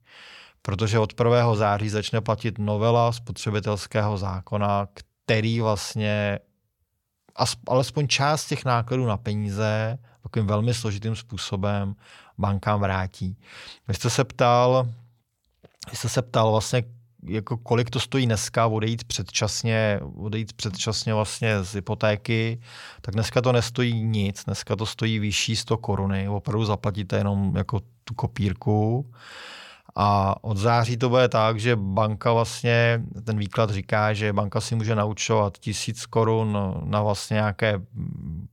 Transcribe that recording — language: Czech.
protože od 1. září začne platit novela spotřebitelského zákona, který vlastně alespoň část těch nákladů na peníze takovým velmi složitým způsobem bankám vrátí. Vy jste se ptal, jste se ptal vlastně, jako kolik to stojí dneska odejít předčasně, odejít předčasně vlastně z hypotéky, tak dneska to nestojí nic, dneska to stojí vyšší 100 koruny, opravdu zaplatíte jenom jako tu kopírku. A od září to bude tak, že banka vlastně, ten výklad říká, že banka si může naučovat tisíc korun na vlastně nějaké